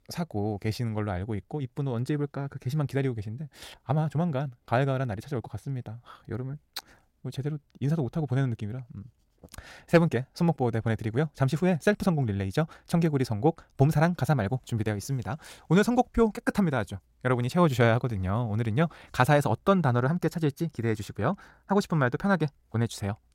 사고 계시는 걸로 알고 있고, 이쁜 옷 언제 입을까? 그계시만 기다리고 계신데, 아마 조만간 가을가을한 날이 찾아올 것 같습니다. 여름을 뭐 제대로 인사도 못하고 보내는 느낌이라. 음. 세 분께 손목보호대 보내드리고요. 잠시 후에 셀프선공릴레이죠 청개구리선곡, 봄사랑 가사 말고 준비되어 있습니다. 오늘 선곡표 깨끗합니다. 아주. 여러분이 채워주셔야 하거든요. 오늘은요. 가사에서 어떤 단어를 함께 찾을지 기대해 주시고요. 하고 싶은 말도 편하게 보내주세요.